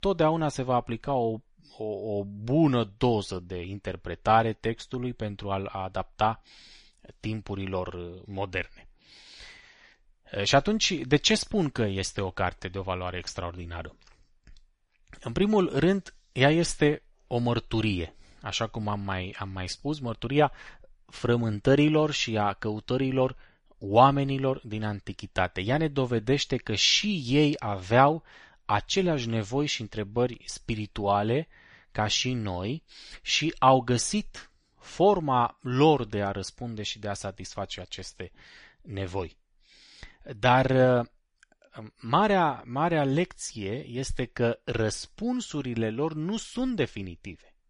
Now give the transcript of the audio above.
se va aplica o o, o bună doză de interpretare textului pentru a-l adapta timpurilor moderne. Și atunci, de ce spun că este o carte de o valoare extraordinară? În primul rând, ea este o mărturie, așa cum am mai, am mai spus, mărturia frământărilor și a căutărilor oamenilor din antichitate. Ea ne dovedește că și ei aveau. Aceleași nevoi și întrebări spirituale ca și noi, și au găsit forma lor de a răspunde și de a satisface aceste nevoi. Dar marea, marea lecție este că răspunsurile lor nu sunt definitive,